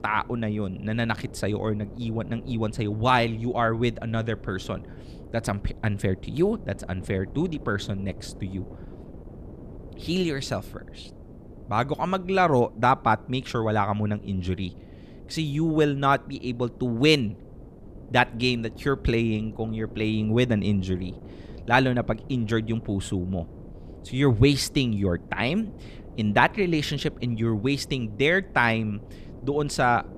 tao na yun. na nanakit sa you or nag-iwan ng iwan sa you while you are with another person. That's unfair to you. That's unfair to the person next to you. Heal yourself first. Before you maglaro, dapat make sure wala ka mo ng injury. Kasi you will not be able to win that game that you're playing kung you're playing with an injury lalo na pag injured yung puso mo. So you're wasting your time in that relationship and you're wasting their time doon sa